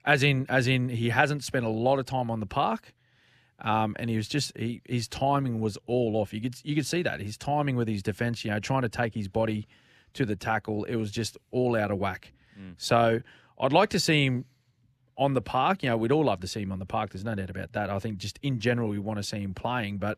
As in as in, he hasn't spent a lot of time on the park. Um, and he was just—he his timing was all off. You could you could see that his timing with his defence, you know, trying to take his body to the tackle, it was just all out of whack. Mm. So I'd like to see him on the park. You know, we'd all love to see him on the park. There's no doubt about that. I think just in general, we want to see him playing, but